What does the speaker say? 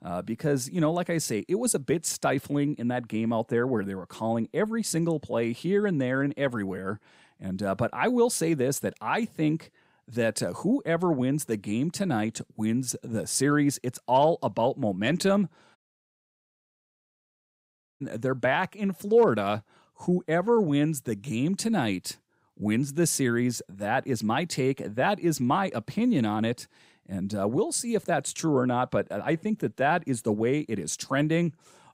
uh, because you know, like I say, it was a bit stifling in that game out there, where they were calling every single play here and there and everywhere. And uh, but I will say this: that I think that uh, whoever wins the game tonight wins the series. It's all about momentum. Washington. They're back in Florida. Whoever wins the game tonight wins the series. That is my take. That is my opinion on it. And uh, we'll see if that's true or not, but I think that that is the way it is trending.